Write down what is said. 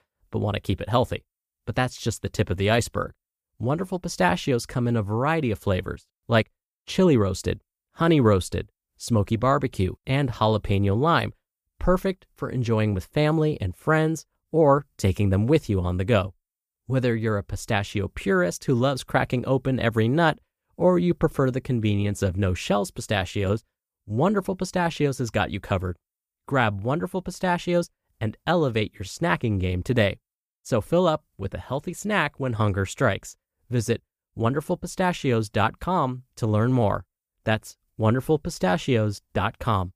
but want to keep it healthy. But that's just the tip of the iceberg. Wonderful pistachios come in a variety of flavors. Like chili roasted, honey roasted, smoky barbecue, and jalapeno lime, perfect for enjoying with family and friends or taking them with you on the go. Whether you're a pistachio purist who loves cracking open every nut or you prefer the convenience of no shells pistachios, Wonderful Pistachios has got you covered. Grab Wonderful Pistachios and elevate your snacking game today. So fill up with a healthy snack when hunger strikes. Visit WonderfulPistachios.com to learn more. That's WonderfulPistachios.com.